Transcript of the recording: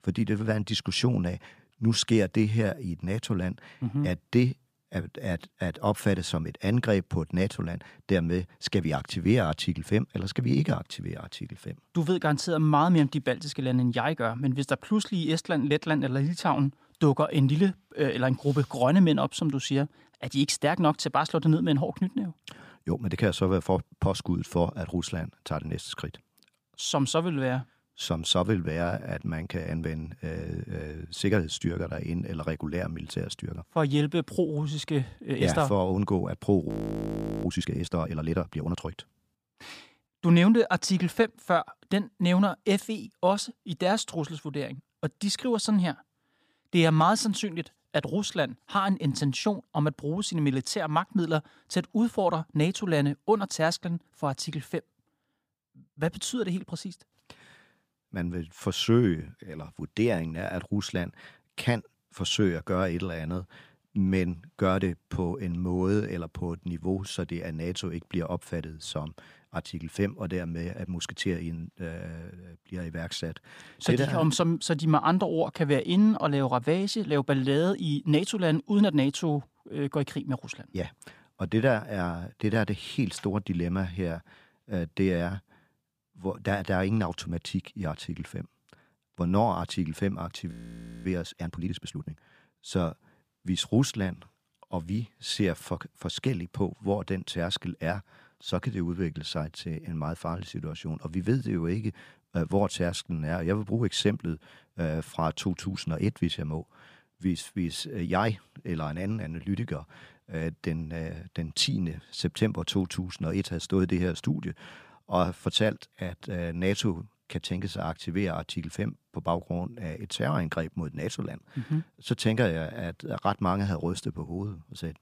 fordi det ville være en diskussion af, nu sker det her i et NATO-land, mm-hmm. at det at, at, at opfattes som et angreb på et NATO-land, dermed skal vi aktivere artikel 5, eller skal vi ikke aktivere artikel 5? Du ved garanteret meget mere om de baltiske lande, end jeg gør, men hvis der pludselig i Estland, Letland eller Litauen dukker en lille, øh, eller en gruppe grønne mænd op, som du siger, er de ikke stærke nok til bare at bare slå det ned med en hård knytnæve? Jo, men det kan så være for påskuddet for, at Rusland tager det næste skridt. Som så vil være som så vil være, at man kan anvende øh, øh, sikkerhedsstyrker derinde, eller regulære militære styrker. For at hjælpe pro-russiske æster? Øh, ja, for at undgå, at pro-russiske eller letter bliver undertrykt. Du nævnte artikel 5 før. Den nævner FI også i deres trusselsvurdering. Og de skriver sådan her. Det er meget sandsynligt, at Rusland har en intention om at bruge sine militære magtmidler til at udfordre NATO-lande under tærskelen for artikel 5. Hvad betyder det helt præcist? Man vil forsøge, eller vurderingen er, at Rusland kan forsøge at gøre et eller andet, men gør det på en måde eller på et niveau, så det er, at NATO ikke bliver opfattet som artikel 5, og dermed at musketeringen øh, bliver iværksat. Så, så, det de, der... om, som, så de med andre ord kan være inde og lave ravage, lave ballade i nato land uden at NATO øh, går i krig med Rusland? Ja. Og det der er det, der er det helt store dilemma her, øh, det er, hvor der, der er ingen automatik i artikel 5. Hvornår artikel 5 aktiveres, er en politisk beslutning. Så hvis Rusland og vi ser for, forskelligt på, hvor den tærskel er, så kan det udvikle sig til en meget farlig situation. Og vi ved det jo ikke, uh, hvor tærskelen er. Jeg vil bruge eksemplet uh, fra 2001, hvis jeg må. Hvis, hvis jeg eller en anden analytiker uh, den, uh, den 10. september 2001 havde stået det her studie og har fortalt, at øh, NATO kan tænke sig at aktivere artikel 5 på baggrund af et terrorangreb mod et NATO-land, mm-hmm. så tænker jeg, at ret mange havde rystet på hovedet og sagt,